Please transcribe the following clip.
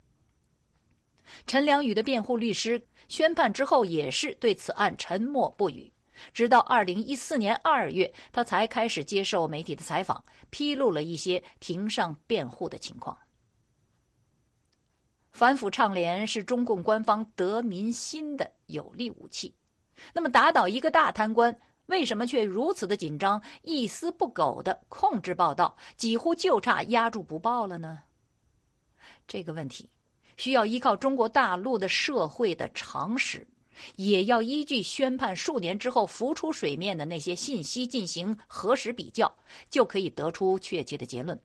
。陈良宇的辩护律师宣判之后，也是对此案沉默不语，直到二零一四年二月，他才开始接受媒体的采访，披露了一些庭上辩护的情况。反腐倡廉是中共官方得民心的有力武器。那么，打倒一个大贪官，为什么却如此的紧张，一丝不苟的控制报道，几乎就差压住不报了呢？这个问题需要依靠中国大陆的社会的常识，也要依据宣判数年之后浮出水面的那些信息进行核实比较，就可以得出确切的结论